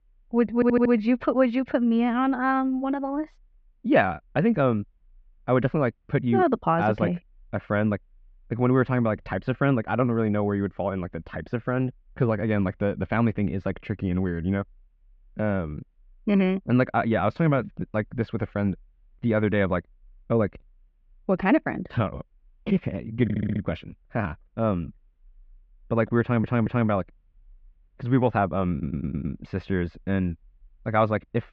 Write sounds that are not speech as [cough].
Would would you put would you put me on um one of the list? Yeah I think um. I would definitely like put you no, the pause, as okay. like a friend, like like when we were talking about like types of friend. Like, I don't really know where you would fall in like the types of friend, because like again, like the, the family thing is like tricky and weird, you know. Um, mm-hmm. and like I, yeah, I was talking about like this with a friend the other day of like oh like what kind of friend? Oh, [laughs] good question. [laughs] um, but like we were talking about like because we both have um sisters and like I was like if